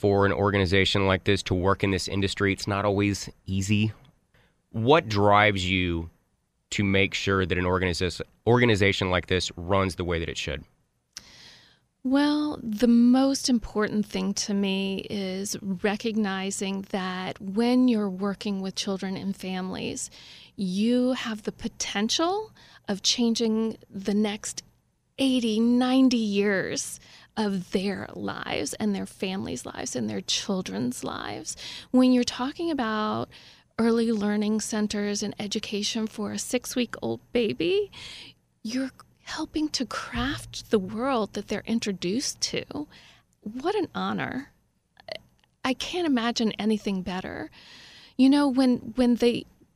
an organization like this, to work in this industry? It's not always easy. What drives you to make sure that an organization like this runs the way that it should? Well, the most important thing to me is recognizing that when you're working with children and families, you have the potential of changing the next 80, 90 years of their lives and their families' lives and their children's lives. When you're talking about early learning centers and education for a 6 week old baby you're helping to craft the world that they're introduced to what an honor i can't imagine anything better you know when when they